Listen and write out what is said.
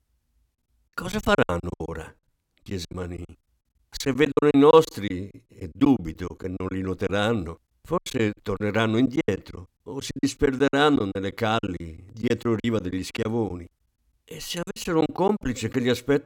Cosa faranno ora? chiese Manin. Se vedono i nostri, e dubito che non li noteranno, forse torneranno indietro o si disperderanno nelle calli dietro riva degli schiavoni. E se avessero un complice che li